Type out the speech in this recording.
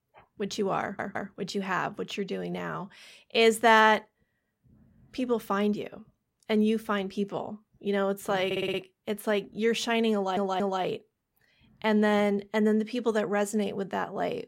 which you are, which you have, what you're doing now, is that people find you and you find people. You know, it's yeah. like it's like you're shining a light. And then and then the people that resonate with that light